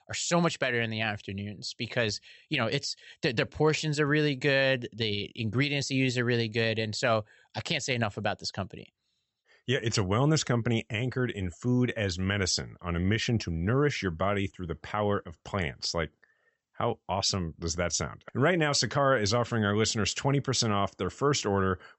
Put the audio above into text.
are so much better in the afternoons because, you know, it's the the portions are really good. The ingredients they use are really good. And so I can't say enough about this company. Yeah, it's a wellness company anchored in food as medicine on a mission to nourish your body through the power of plants. Like how awesome does that sound right now sakara is offering our listeners 20% off their first order